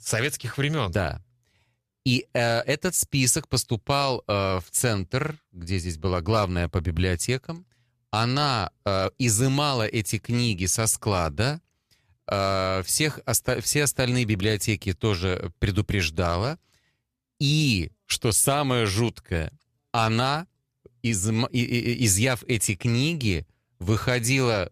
С советских времен? Да. И э, этот список поступал э, в центр, где здесь была главная по библиотекам. Она э, изымала эти книги со склада. Всех, все остальные библиотеки тоже предупреждала, и что самое жуткое, она из, изъяв эти книги, выходила